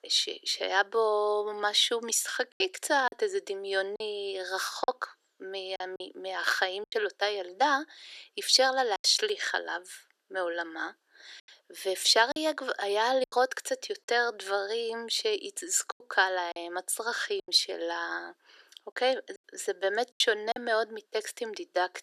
ש, שהיה בו משהו משחקי קצת, איזה דמיוני רחוק מה, מהחיים של אותה ילדה, אפשר לה להשליך עליו מעולמה. ואפשר היה, היה לראות קצת יותר דברים שהיא זקוקה להם, הצרכים שלה, אוקיי? זה באמת שונה מאוד מטקסטים